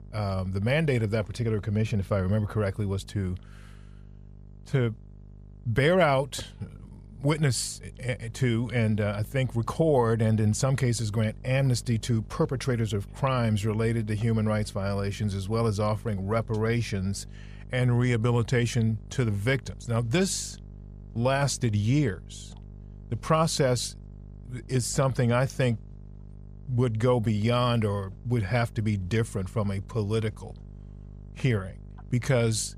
the mandate of that particular commission, if I remember correctly, was to to bear out witness to, and uh, I think record, and in some cases grant amnesty to perpetrators of crimes related to human rights violations, as well as offering reparations and rehabilitation to the victims. Now, this lasted years. The process. Is something I think would go beyond or would have to be different from a political hearing because